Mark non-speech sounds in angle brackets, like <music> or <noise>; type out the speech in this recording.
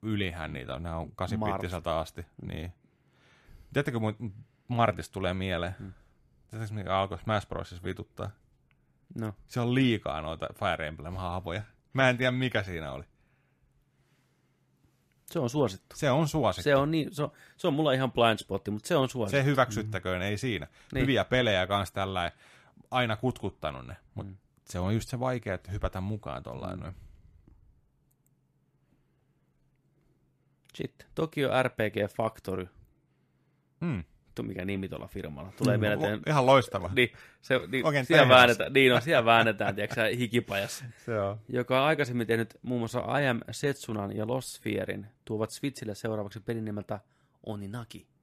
ylihän niitä, nämä on 8 taasti. asti. Niin. Tiedättekö Martis tulee mieleen. Mm. Tätäkö mikä alkoi Smash Process vituttaa? No. Se on liikaa noita Fire emblem Mä en tiedä mikä siinä oli. Se on suosittu. Se on suosittu. Se on niin, se on, se on mulla ihan blind spot, mutta se on suosittu. Se hyväksyttäköön, mm-hmm. ei siinä. Niin. Hyviä pelejä kans tällä aina kutkuttanut ne, mutta mm. se on just se vaikea, että hypätä mukaan tollain noin. Shit. Tokio RPG Factory. Hmm mikä nimi tuolla firmalla. Tulee no, no, mieleen, o, te... Ihan loistava. Niin, se, niin, Oikein siellä, väännetä... niin, no, siellä väännetään, <laughs> hikipajassa. Joka aikaisemmin tehnyt muun muassa I am Setsunan ja Los Fierin, tuovat Switchille seuraavaksi pelin nimeltä Oninaki.